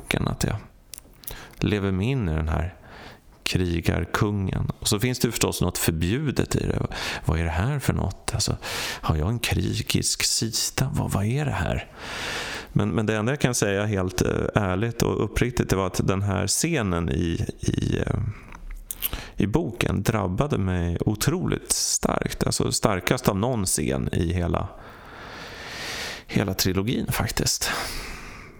att jag lever mig in i den här... Krigarkungen. Så finns det förstås något förbjudet i det. Vad är det här för något? Alltså, har jag en krigisk sida? Vad, vad är det här? Men, men det enda jag kan säga helt ärligt och uppriktigt det var att den här scenen i, i, i boken drabbade mig otroligt starkt. Alltså starkast av någon scen i hela, hela trilogin faktiskt.